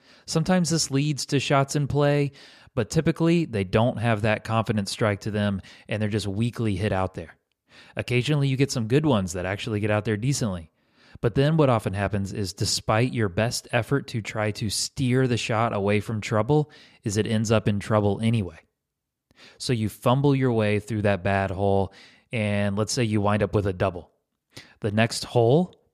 Sometimes this leads to shots in play, but typically they don't have that confidence strike to them, and they're just weakly hit out there. Occasionally, you get some good ones that actually get out there decently. But then what often happens is despite your best effort to try to steer the shot away from trouble is it ends up in trouble anyway. So you fumble your way through that bad hole and let's say you wind up with a double. The next hole